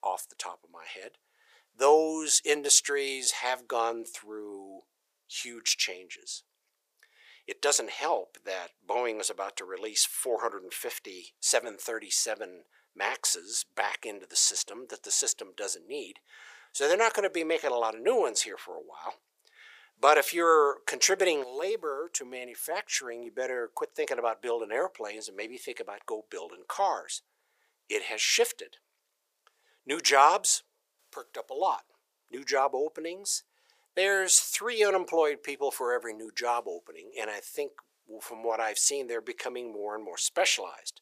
off the top of my head those industries have gone through huge changes. it doesn't help that boeing is about to release 450-737 maxes back into the system that the system doesn't need. so they're not going to be making a lot of new ones here for a while. but if you're contributing labor to manufacturing, you better quit thinking about building airplanes and maybe think about go building cars. it has shifted. new jobs. Perked up a lot. New job openings. There's three unemployed people for every new job opening, and I think from what I've seen, they're becoming more and more specialized.